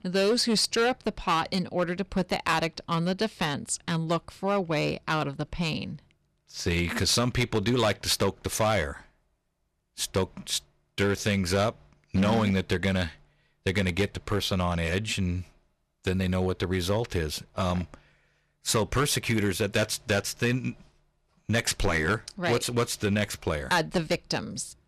those who stir up the pot in order to put the addict on the defense and look for a way out of the pain see because some people do like to stoke the fire stoke, stir things up knowing mm-hmm. that they're gonna they're gonna get the person on edge and then they know what the result is um, so persecutors that, that's that's the next player right. what's what's the next player uh, the victims